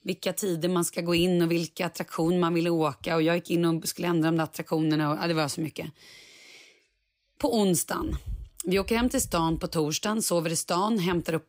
vilka tider man ska gå in och vilka attraktioner man vill åka och jag gick in och skulle ändra de där attraktionerna och ja, det var så mycket. På onsdagen, vi åker hem till stan på torsdagen, sover i stan, hämtar